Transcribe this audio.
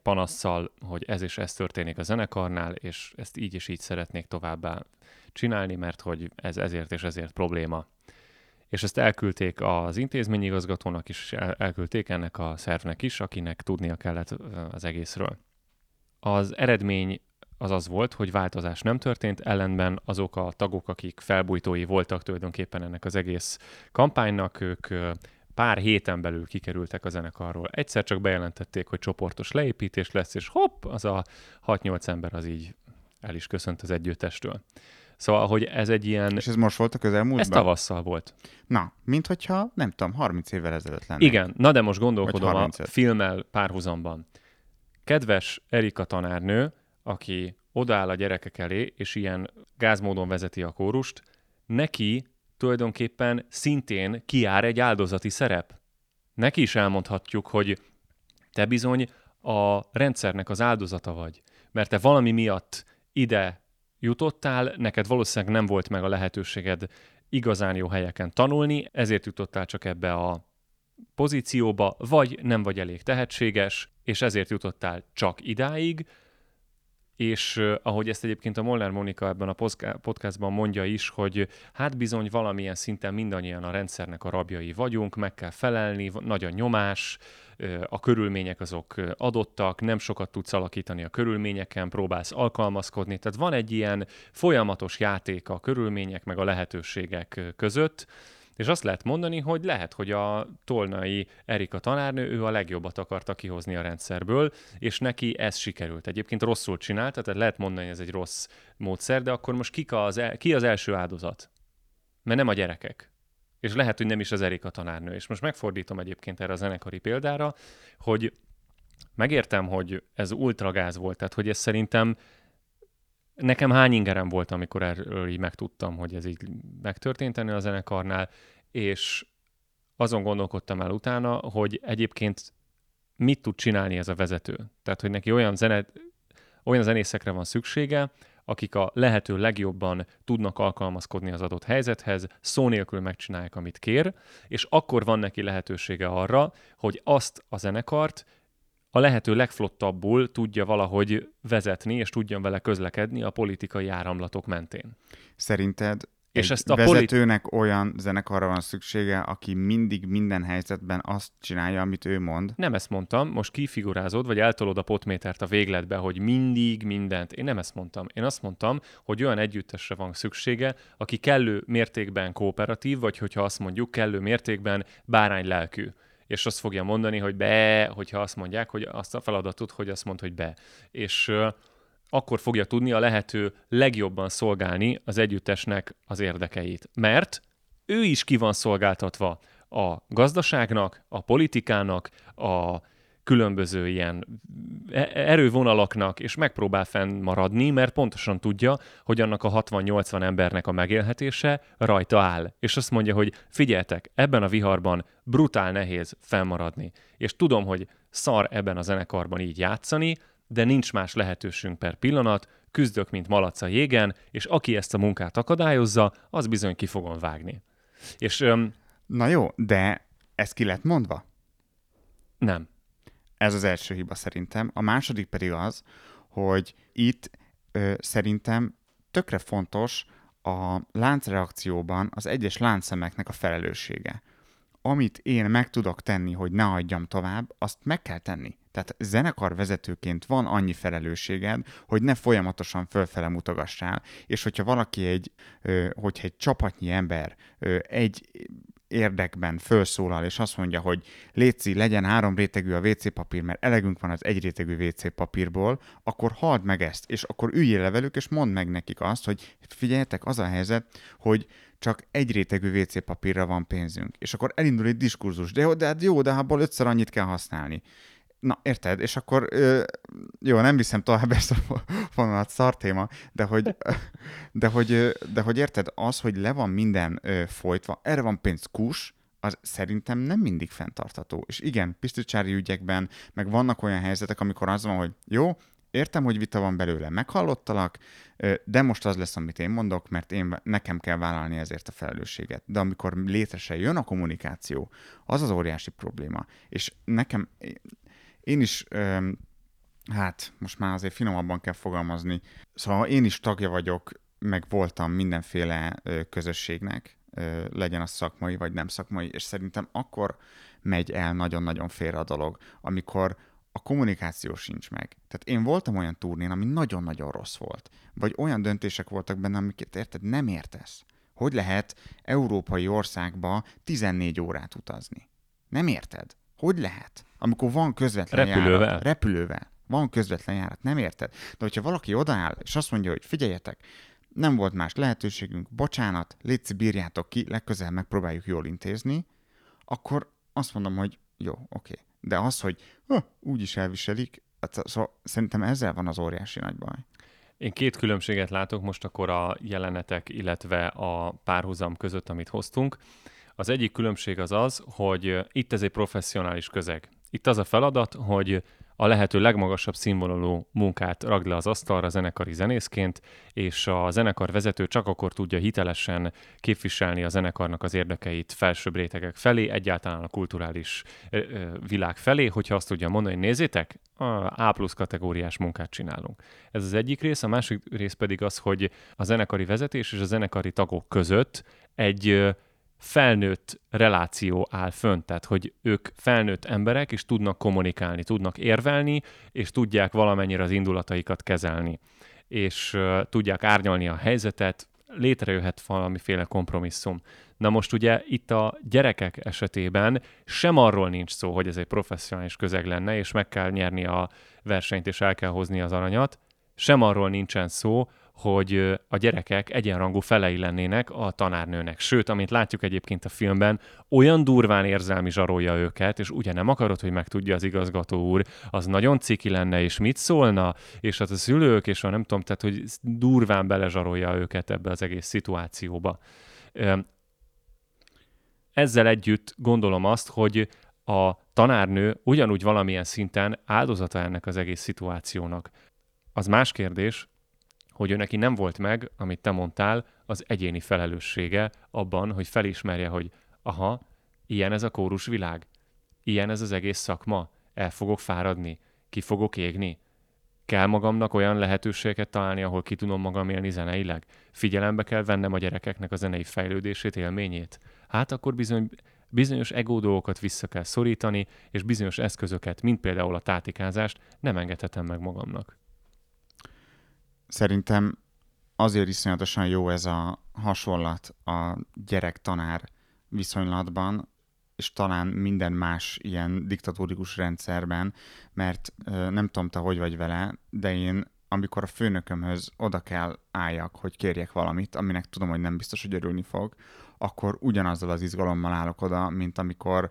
panasszal, hogy ez is ez történik a zenekarnál, és ezt így is így szeretnék továbbá csinálni, mert hogy ez ezért és ezért probléma. És ezt elküldték az intézményigazgatónak is, és elküldték ennek a szervnek is, akinek tudnia kellett az egészről. Az eredmény az az volt, hogy változás nem történt, ellenben azok a tagok, akik felbújtói voltak tulajdonképpen ennek az egész kampánynak, ők pár héten belül kikerültek a zenekarról. Egyszer csak bejelentették, hogy csoportos leépítés lesz, és hopp, az a 6-8 ember az így el is köszönt az együttestől. Szóval, hogy ez egy ilyen... És ez most volt a közelmúltban? Ez tavasszal volt. Na, minthogyha, nem tudom, 30 évvel ezelőtt lenne. Igen, na de most gondolkodom a filmmel párhuzamban. Kedves Erika tanárnő, aki odaáll a gyerekek elé, és ilyen gázmódon vezeti a kórust, neki tulajdonképpen szintén kiár egy áldozati szerep. Neki is elmondhatjuk, hogy te bizony a rendszernek az áldozata vagy, mert te valami miatt ide jutottál, neked valószínűleg nem volt meg a lehetőséged igazán jó helyeken tanulni, ezért jutottál csak ebbe a pozícióba, vagy nem vagy elég tehetséges, és ezért jutottál csak idáig, és ahogy ezt egyébként a Molnár Mónika ebben a podcastban mondja is, hogy hát bizony valamilyen szinten mindannyian a rendszernek a rabjai vagyunk, meg kell felelni, nagyon a nyomás, a körülmények azok adottak, nem sokat tudsz alakítani a körülményeken, próbálsz alkalmazkodni, tehát van egy ilyen folyamatos játék a körülmények meg a lehetőségek között, és azt lehet mondani, hogy lehet, hogy a tolnai Erika tanárnő ő a legjobbat akarta kihozni a rendszerből, és neki ez sikerült. Egyébként rosszul csinált, tehát lehet mondani, hogy ez egy rossz módszer, de akkor most kik az el- ki az első áldozat? Mert nem a gyerekek. És lehet, hogy nem is az Erika tanárnő. És most megfordítom egyébként erre a zenekari példára, hogy megértem, hogy ez ultragáz volt, tehát hogy ez szerintem. Nekem hány ingerem volt, amikor erről így megtudtam, hogy ez így megtörtént a zenekarnál, és azon gondolkodtam el utána, hogy egyébként mit tud csinálni ez a vezető. Tehát, hogy neki olyan, zene, olyan zenészekre van szüksége, akik a lehető legjobban tudnak alkalmazkodni az adott helyzethez, szó nélkül megcsinálják, amit kér, és akkor van neki lehetősége arra, hogy azt a zenekart, a lehető legflottabbul tudja valahogy vezetni, és tudjon vele közlekedni a politikai áramlatok mentén. Szerinted és egy ezt a vezetőnek politi- olyan zenekarra van szüksége, aki mindig minden helyzetben azt csinálja, amit ő mond? Nem ezt mondtam, most kifigurázod, vagy eltolod a potmétert a végletbe, hogy mindig mindent. Én nem ezt mondtam. Én azt mondtam, hogy olyan együttesre van szüksége, aki kellő mértékben kooperatív, vagy hogyha azt mondjuk, kellő mértékben báránylelkű és azt fogja mondani, hogy be, hogyha azt mondják, hogy azt a feladatot, hogy azt mond, hogy be. És uh, akkor fogja tudni a lehető legjobban szolgálni az együttesnek az érdekeit. Mert ő is ki van szolgáltatva a gazdaságnak, a politikának, a különböző ilyen erővonalaknak, és megpróbál fennmaradni, mert pontosan tudja, hogy annak a 60-80 embernek a megélhetése rajta áll. És azt mondja, hogy figyeltek, ebben a viharban brutál nehéz fennmaradni. És tudom, hogy szar ebben a zenekarban így játszani, de nincs más lehetősünk per pillanat, küzdök, mint malac a jégen, és aki ezt a munkát akadályozza, az bizony ki fogom vágni. És, öm, Na jó, de ez ki lett mondva? Nem. Ez az első hiba szerintem. A második pedig az, hogy itt ö, szerintem tökre fontos a láncreakcióban az egyes láncszemeknek a felelőssége. Amit én meg tudok tenni, hogy ne adjam tovább, azt meg kell tenni. Tehát zenekar vezetőként van annyi felelősséged, hogy ne folyamatosan fölfelemutogassál, utagassál, és hogyha valaki egy, ö, hogyha egy csapatnyi ember ö, egy érdekben felszólal, és azt mondja, hogy léci, legyen három rétegű a WC papír, mert elegünk van az egyrétegű rétegű WC papírból, akkor halld meg ezt, és akkor üljél le velük, és mondd meg nekik azt, hogy figyeljetek, az a helyzet, hogy csak egyrétegű rétegű WC papírra van pénzünk. És akkor elindul egy diskurzus, de jó, de jó, de hát ötször annyit kell használni na, érted, és akkor ö, jó, nem viszem tovább ezt a vonalat, szar téma, de hogy, de hogy, de, hogy, érted, az, hogy le van minden ö, folytva, erre van pénz kús, az szerintem nem mindig fenntartható. És igen, pisztücsári ügyekben, meg vannak olyan helyzetek, amikor az van, hogy jó, értem, hogy vita van belőle, meghallottalak, de most az lesz, amit én mondok, mert én, nekem kell vállalni ezért a felelősséget. De amikor létre se jön a kommunikáció, az az óriási probléma. És nekem, én is, hát most már azért finomabban kell fogalmazni, szóval ha én is tagja vagyok, meg voltam mindenféle közösségnek, legyen az szakmai vagy nem szakmai, és szerintem akkor megy el nagyon-nagyon félre a dolog, amikor a kommunikáció sincs meg. Tehát én voltam olyan turnén, ami nagyon-nagyon rossz volt, vagy olyan döntések voltak benne, amiket érted, nem értesz. Hogy lehet európai országba 14 órát utazni? Nem érted? Hogy lehet? amikor van közvetlen repülővel. járat. Repülővel. Van közvetlen járat, nem érted. De hogyha valaki odaáll, és azt mondja, hogy figyeljetek, nem volt más lehetőségünk, bocsánat, légy bírjátok ki, legközelebb megpróbáljuk jól intézni, akkor azt mondom, hogy jó, oké. Okay. De az, hogy höh, úgy is elviselik, szóval szerintem ezzel van az óriási nagy baj. Én két különbséget látok most akkor a jelenetek, illetve a párhuzam között, amit hoztunk. Az egyik különbség az az, hogy itt ez egy professzionális közeg. Itt az a feladat, hogy a lehető legmagasabb színvonalú munkát ragd le az asztalra zenekari zenészként, és a zenekar vezető csak akkor tudja hitelesen képviselni a zenekarnak az érdekeit felsőbb rétegek felé, egyáltalán a kulturális világ felé, hogyha azt tudja mondani, hogy nézzétek, a plusz kategóriás munkát csinálunk. Ez az egyik rész, a másik rész pedig az, hogy a zenekari vezetés és a zenekari tagok között egy Felnőtt reláció áll fönt, tehát hogy ők felnőtt emberek, és tudnak kommunikálni, tudnak érvelni, és tudják valamennyire az indulataikat kezelni, és uh, tudják árnyalni a helyzetet, létrejöhet valamiféle kompromisszum. Na most ugye itt a gyerekek esetében sem arról nincs szó, hogy ez egy professzionális közeg lenne, és meg kell nyerni a versenyt, és el kell hozni az aranyat, sem arról nincsen szó, hogy a gyerekek egyenrangú felei lennének a tanárnőnek. Sőt, amit látjuk egyébként a filmben, olyan durván érzelmi zsarolja őket, és ugye nem akarod, hogy megtudja az igazgató úr, az nagyon ciki lenne, és mit szólna, és hát a szülők, és ha nem tudom, tehát, hogy durván belezsarolja őket ebbe az egész szituációba. Ezzel együtt gondolom azt, hogy a tanárnő ugyanúgy valamilyen szinten áldozata ennek az egész szituációnak. Az más kérdés, hogy ő neki nem volt meg, amit te mondtál, az egyéni felelőssége abban, hogy felismerje, hogy aha, ilyen ez a kórus világ, ilyen ez az egész szakma, el fogok fáradni, ki fogok égni, kell magamnak olyan lehetőséget találni, ahol ki tudom magam élni zeneileg, figyelembe kell vennem a gyerekeknek a zenei fejlődését, élményét. Hát akkor bizony, bizonyos egó vissza kell szorítani, és bizonyos eszközöket, mint például a tátikázást nem engedhetem meg magamnak szerintem azért iszonyatosan jó ez a hasonlat a gyerek-tanár viszonylatban, és talán minden más ilyen diktatórikus rendszerben, mert nem tudom, te, hogy vagy vele, de én amikor a főnökömhöz oda kell álljak, hogy kérjek valamit, aminek tudom, hogy nem biztos, hogy örülni fog, akkor ugyanazzal az izgalommal állok oda, mint amikor